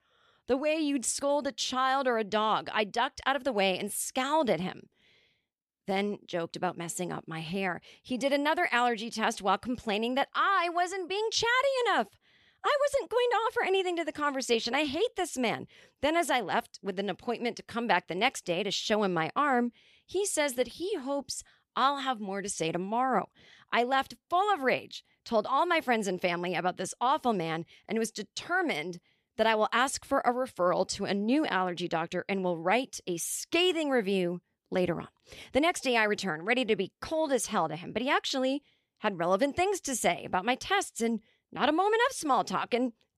the way you'd scold a child or a dog. I ducked out of the way and scowled at him, then joked about messing up my hair. He did another allergy test while complaining that I wasn't being chatty enough. I wasn't going to offer anything to the conversation. I hate this man. Then, as I left with an appointment to come back the next day to show him my arm, he says that he hopes I'll have more to say tomorrow. I left full of rage, told all my friends and family about this awful man, and was determined that I will ask for a referral to a new allergy doctor and will write a scathing review later on. The next day, I returned, ready to be cold as hell to him, but he actually had relevant things to say about my tests and. Not a moment of small talk and